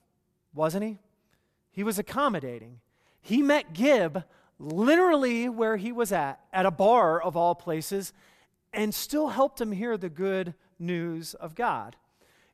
wasn't he he was accommodating he met gibb literally where he was at at a bar of all places and still helped him hear the good news of god